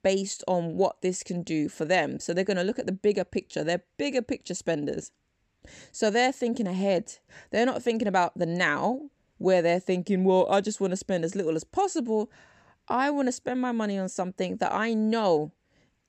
based on what this can do for them. So they're going to look at the bigger picture, they're bigger picture spenders. So, they're thinking ahead. They're not thinking about the now, where they're thinking, well, I just want to spend as little as possible. I want to spend my money on something that I know